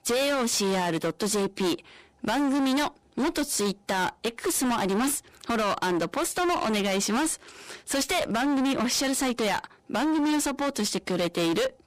jocr.jp 番組の元ツイッター X もあります。フォローポストもお願いします。そして番組オフィシャルサイトや番組をサポートしてくれている